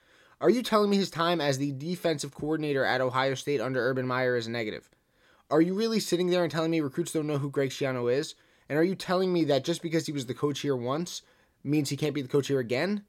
Are you telling me his time as the defensive coordinator at Ohio State under Urban Meyer is a negative? are you really sitting there and telling me recruits don't know who greg shiano is? and are you telling me that just because he was the coach here once means he can't be the coach here again?